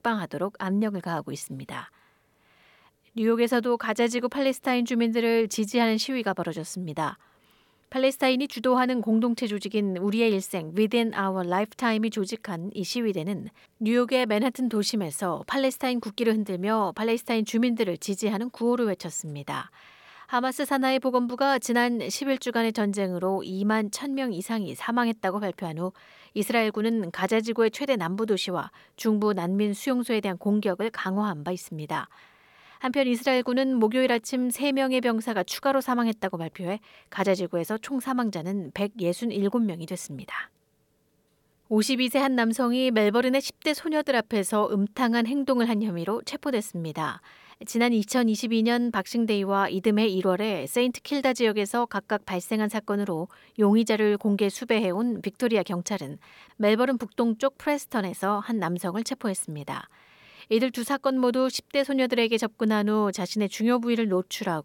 압력을 가하고 있습니다. 뉴욕에서도 가자지구 팔레스타인 주민들을 지지하는 시위가 벌어졌습니다. 팔레스타인이 주도하는 공동체 조직인 우리의 일생, Within Our Lifetime이 조직한 이 시위대는 뉴욕의 맨하튼 도심에서 팔레스타인 국기를 흔들며 팔레스타인 주민들을 지지하는 구호를 외쳤습니다. 하마스 사나이 보건부가 지난 11주간의 전쟁으로 2만 1천 명 이상이 사망했다고 발표한 후 이스라엘군은 가자지구의 최대 남부도시와 중부 난민 수용소에 대한 공격을 강화한 바 있습니다. 한편 이스라엘군은 목요일 아침 3명의 병사가 추가로 사망했다고 발표해 가자지구에서 총 사망자는 167명이 됐습니다. 52세 한 남성이 멜버른의 10대 소녀들 앞에서 음탕한 행동을 한 혐의로 체포됐습니다. 지난 2022년 박싱데이와 이듬해 1월에 세인트 킬다 지역에서 각각 발생한 사건으로 용의자를 공개수배해온 빅토리아 경찰은 멜버른 북동쪽 프레스턴에서 한 남성을 체포했습니다. 이들 두 사건 모두 10대 소녀들에게 접근한 후 자신의 중요 부위를